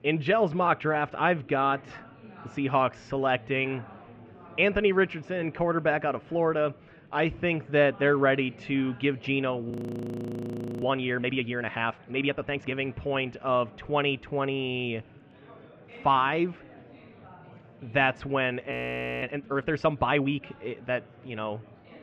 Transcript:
in Gel's mock draft, I've got the Seahawks selecting Anthony Richardson, quarterback out of Florida. I think that they're ready to give Gino one year, maybe a year and a half, maybe at the Thanksgiving point of 2025. That's when, and, and or if there's some bye week that, you know,